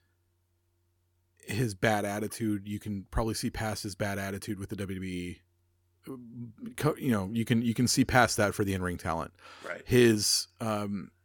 his bad attitude, you can probably see past his bad attitude with the WWE. You know, you can you can see past that for the in ring talent. Right. His